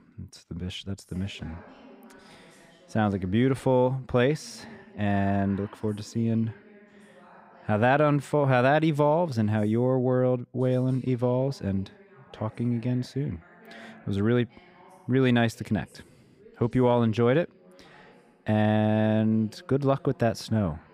It's the mis- that's the mission. Sounds like a beautiful place and look forward to seeing how that unfold how that evolves and how your world, whaling, evolves and talking again soon. It was a really really nice to connect. Hope you all enjoyed it. And good luck with that snow